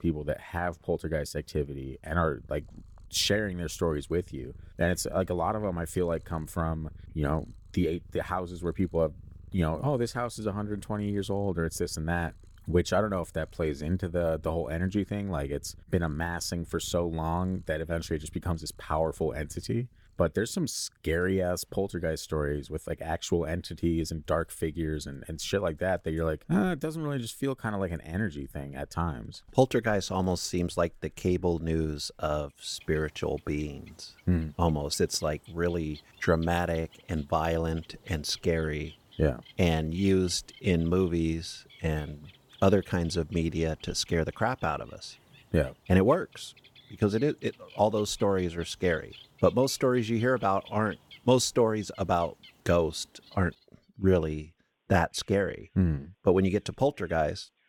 that have poltergeist activity and are like sharing their stories with you and it's like a lot of them i feel like come from you know the eight, the houses where people have you know oh this house is 120 years old or it's this and that which i don't know if that plays into the the whole energy thing like it's been amassing for so long that eventually it just becomes this powerful entity but there's some scary ass poltergeist stories with like actual entities and dark figures and, and shit like that that you're like, oh, it doesn't really just feel kind of like an energy thing at times. Poltergeist almost seems like the cable news of spiritual beings hmm. almost. It's like really dramatic and violent and scary. Yeah. And used in movies and other kinds of media to scare the crap out of us. Yeah. And it works because it is, it, all those stories are scary. But most stories you hear about aren't most stories about ghosts aren't really that scary. Mm. But when you get to Poltergeist.